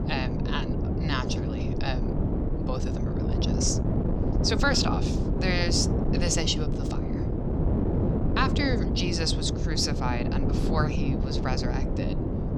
and naturally, um, both of them are religious. So, first off, there's this issue of the fire. After Jesus was crucified and before he was resurrected,